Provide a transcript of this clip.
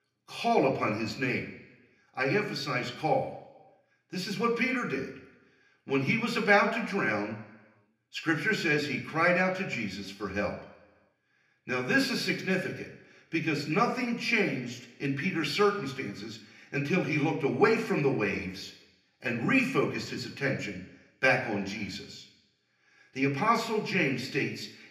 Call upon his name. I emphasize call. This is what Peter did. When he was about to drown, scripture says he cried out to Jesus for help. Now, this is significant because nothing changed in Peter's circumstances until he looked away from the waves and refocused his attention back on Jesus. The Apostle James states